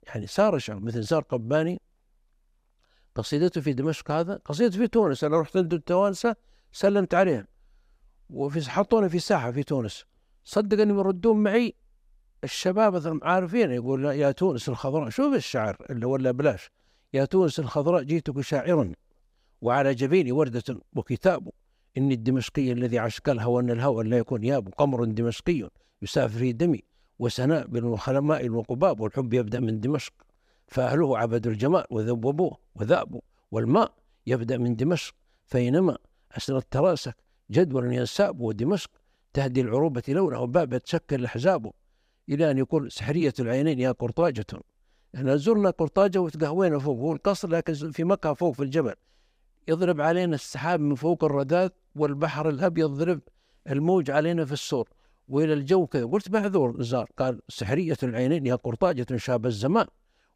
يعني سار شعر مثل سار قباني قصيدته في دمشق هذا قصيدة في تونس انا رحت عند التوانسه سلمت عليهم وفي حطونا في ساحه في تونس صدق انهم يردون معي الشباب مثلا عارفين يقول لا يا تونس الخضراء شوف الشعر اللي ولا بلاش يا تونس الخضراء جيتك شاعرًا وعلى جبيني وردة وكتاب إن الدمشقي الذي عشق وأن الهوى لا يكون ياب قمر دمشقي يسافر في دمي وسناء بن وقباب والحب يبدأ من دمشق فأهله عبد الجمال وذوبوه وذابوا والماء يبدأ من دمشق فينما أسرى التراسك جدول ينساب ودمشق تهدي العروبة لونه وباب تشكل أحزابه الى ان يقول سحريه العينين يا قرطاجة احنا زرنا قرطاجة وتقهوينا فوق هو القصر لكن في مكة فوق في الجبل يضرب علينا السحاب من فوق الرذاذ والبحر الابيض يضرب الموج علينا في السور والى الجو كذا قلت معذور زار قال سحرية العينين يا قرطاجة شاب الزمان